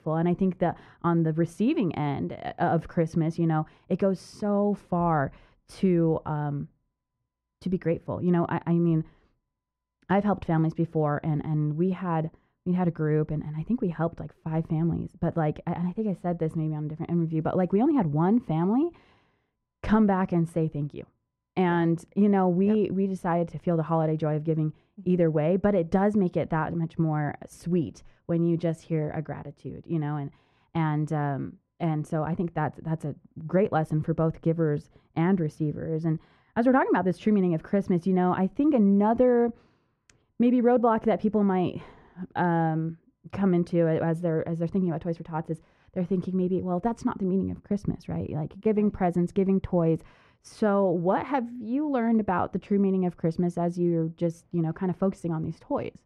and i think that on the receiving end of christmas you know it goes so far to um to be grateful you know i, I mean i've helped families before and and we had we had a group and, and i think we helped like five families but like and i think i said this maybe on a different interview but like we only had one family come back and say thank you and you know we yep. we decided to feel the holiday joy of giving either way but it does make it that much more sweet when you just hear a gratitude you know and and um and so i think that's that's a great lesson for both givers and receivers and as we're talking about this true meaning of christmas you know i think another maybe roadblock that people might um come into it as they're as they're thinking about toys for tots is they're thinking maybe well, that's not the meaning of Christmas right? like giving presents, giving toys. So what have you learned about the true meaning of Christmas as you're just you know kind of focusing on these toys?